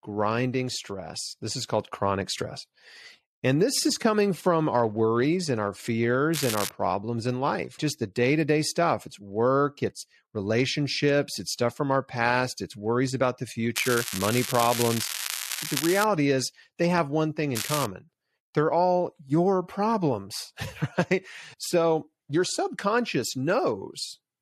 grinding stress. This is called chronic stress. And this is coming from our worries and our fears and our problems in life. Just the day to day stuff. It's work, it's relationships, it's stuff from our past, it's worries about the future, money problems. But the reality is, they have one thing in common they're all your problems, right? So your subconscious knows